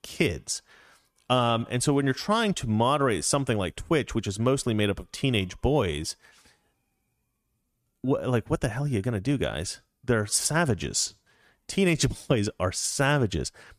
kids. Um, and so, when you're trying to moderate something like Twitch, which is mostly made up of teenage boys, wh- like, what the hell are you going to do, guys? They're savages. Teenage boys are savages.